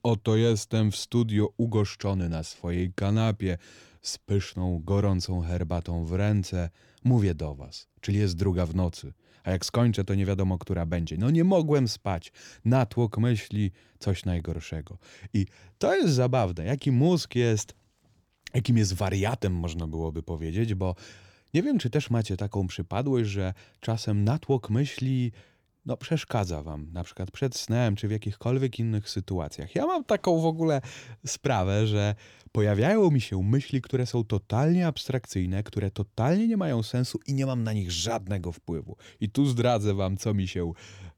oto jestem w studio ugoszczony na swojej kanapie z pyszną gorącą herbatą w ręce. Mówię do was: czyli jest druga w nocy, a jak skończę, to nie wiadomo, która będzie. No nie mogłem spać, natłok myśli, coś najgorszego. I to jest zabawne, jaki mózg jest, jakim jest wariatem można byłoby powiedzieć, bo nie wiem, czy też macie taką przypadłość, że czasem natłok myśli. No, przeszkadza wam, na przykład przed snem, czy w jakichkolwiek innych sytuacjach. Ja mam taką w ogóle sprawę, że pojawiają mi się myśli, które są totalnie abstrakcyjne, które totalnie nie mają sensu i nie mam na nich żadnego wpływu. I tu zdradzę wam, co mi się